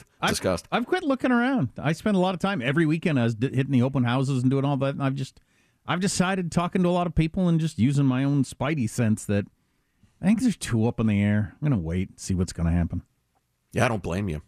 discussed. I've, I've quit looking around. I spend a lot of time every weekend as d- hitting the open houses and doing all that. And I've just, I've decided talking to a lot of people and just using my own spidey sense that I think there's two up in the air. I'm gonna wait and see what's gonna happen. Yeah, I don't blame you.